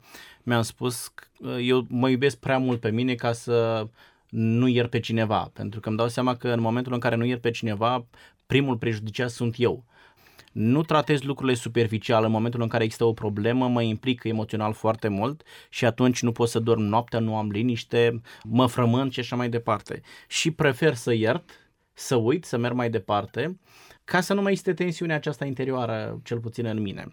mi-am spus că eu mă iubesc prea mult pe mine ca să nu iert pe cineva, pentru că îmi dau seama că în momentul în care nu iert pe cineva, Primul prejudiciat sunt eu. Nu tratez lucrurile superficiale în momentul în care există o problemă, mă implic emoțional foarte mult și atunci nu pot să dorm noaptea, nu am liniște, mă frământ și așa mai departe. Și prefer să iert, să uit, să merg mai departe, ca să nu mai este tensiunea aceasta interioară, cel puțin în mine.